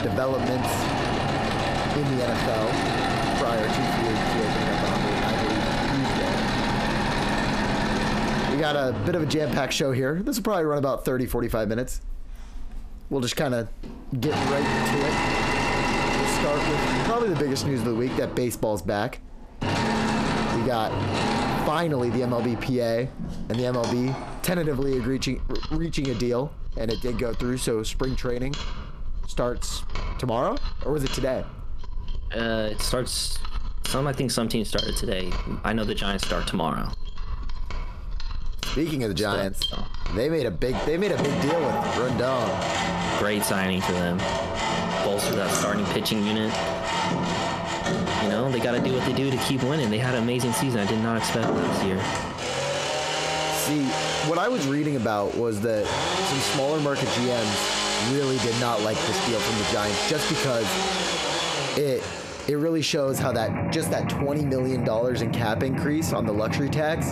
developments in the NFL prior to free agency opening up on, I believe, Tuesday. We got a bit of a jam packed show here. This will probably run about 30, 45 minutes. We'll just kind of get right to it. We'll start with probably the biggest news of the week that baseball's back. We got finally the MLBPA and the MLB tentatively reaching, reaching a deal, and it did go through. So spring training starts tomorrow or was it today? Uh, it starts some I think some teams started today. I know the Giants start tomorrow. Speaking of the start Giants, them. they made a big they made a big deal with Rundone. Great signing for them bolster that starting pitching unit. You know, they got to do what they do to keep winning. They had an amazing season I did not expect last year. See, what I was reading about was that some smaller market GMs really did not like this deal from the Giants just because it it really shows how that just that 20 million dollars in cap increase on the luxury tax